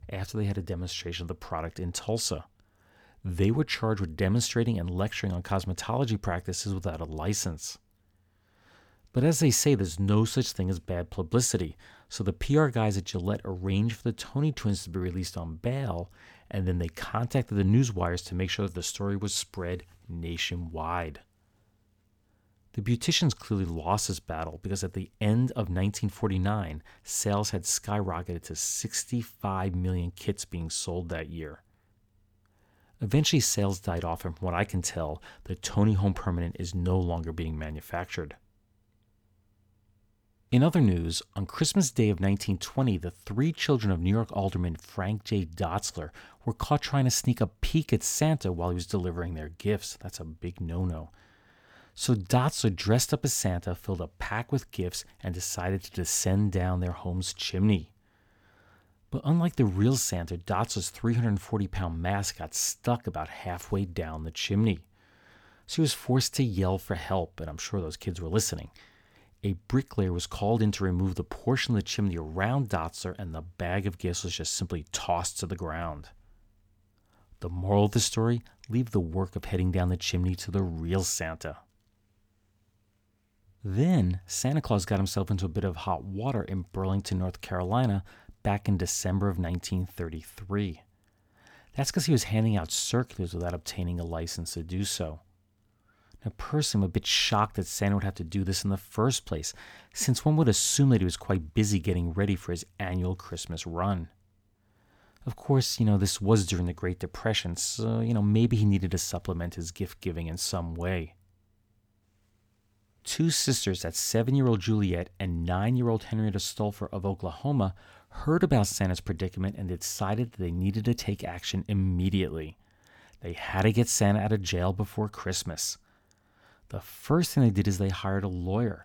after they had a demonstration of the product in Tulsa. They were charged with demonstrating and lecturing on cosmetology practices without a license. But as they say, there's no such thing as bad publicity, so the PR guys at Gillette arranged for the Tony twins to be released on bail, and then they contacted the news wires to make sure that the story was spread nationwide. The beauticians clearly lost this battle because at the end of 1949, sales had skyrocketed to 65 million kits being sold that year. Eventually, sales died off, and from what I can tell, the Tony Home Permanent is no longer being manufactured. In other news, on Christmas Day of 1920, the three children of New York Alderman Frank J. Dotzler were caught trying to sneak a peek at Santa while he was delivering their gifts. That's a big no-no. So Dotzler dressed up as Santa, filled a pack with gifts, and decided to descend down their home's chimney. But unlike the real Santa, Dotzler's 340-pound mask got stuck about halfway down the chimney. She was forced to yell for help, and I'm sure those kids were listening. A bricklayer was called in to remove the portion of the chimney around Dotzer and the bag of gifts was just simply tossed to the ground. The moral of the story? Leave the work of heading down the chimney to the real Santa. Then Santa Claus got himself into a bit of hot water in Burlington, North Carolina, back in December of 1933. That's because he was handing out circulars without obtaining a license to do so a person a bit shocked that santa would have to do this in the first place, since one would assume that he was quite busy getting ready for his annual christmas run. of course, you know, this was during the great depression, so, you know, maybe he needed to supplement his gift-giving in some way. two sisters, that seven-year-old juliet and nine-year-old henrietta stolfer of oklahoma, heard about santa's predicament and decided that they needed to take action immediately. they had to get santa out of jail before christmas. The first thing they did is they hired a lawyer